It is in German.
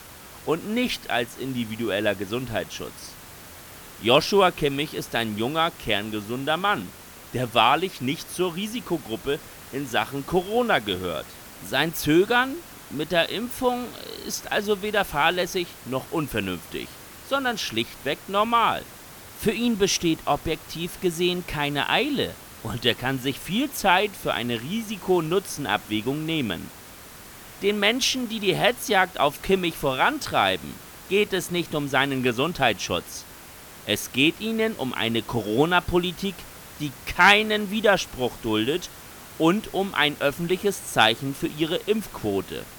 und nicht als individueller Gesundheitsschutz. Joshua Kimmich ist ein junger, kerngesunder Mann, der wahrlich nicht zur Risikogruppe in Sachen Corona gehört. Sein Zögern mit der Impfung ist also weder fahrlässig noch unvernünftig, sondern schlichtweg normal. Für ihn besteht objektiv gesehen keine Eile, und er kann sich viel Zeit für eine risiko abwägung nehmen. Den Menschen, die die Hetzjagd auf Kimmich vorantreiben, geht es nicht um seinen Gesundheitsschutz, es geht ihnen um eine Corona-Politik, die keinen Widerspruch duldet und um ein öffentliches Zeichen für ihre Impfquote.